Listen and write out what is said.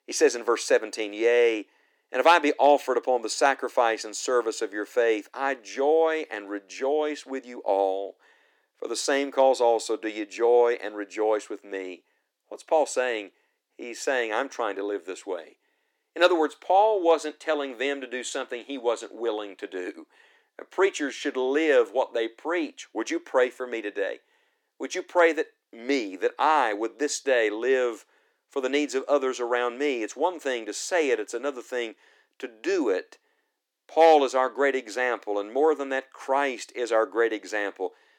He says in verse 17, Yea, and if I be offered upon the sacrifice and service of your faith, I joy and rejoice with you all. For the same cause also, do you joy and rejoice with me? What's Paul saying? He's saying I'm trying to live this way. In other words, Paul wasn't telling them to do something he wasn't willing to do. Preachers should live what they preach. Would you pray for me today? Would you pray that me, that I would this day live for the needs of others around me? It's one thing to say it, it's another thing to do it. Paul is our great example, and more than that, Christ is our great example.